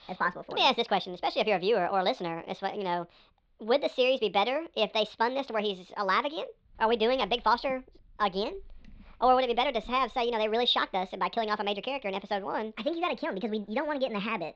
as possible for Let me. me. Ask this question, especially if you're a viewer or a listener. It's what you know, would the series be better if they spun this to where he's alive again? Are we doing a big foster again, or would it be better to have say you know they really shocked us by killing off a major character in episode one? I think you got to kill him because we you don't want to get in the habit